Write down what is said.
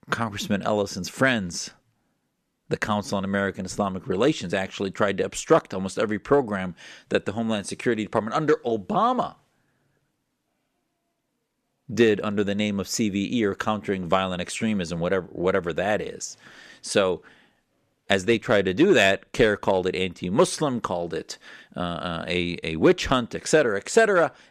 Congressman Ellison's friends, the Council on American Islamic Relations, actually tried to obstruct almost every program that the Homeland Security Department under Obama did under the name of CVE, or Countering Violent Extremism, whatever, whatever that is. So as they tried to do that, CARE called it anti-Muslim, called it uh, a, a witch hunt, etc., cetera, etc., cetera,